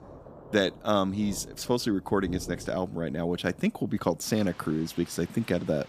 that um he's supposedly recording his next album right now, which I think will be called Santa Cruz, because I think out of that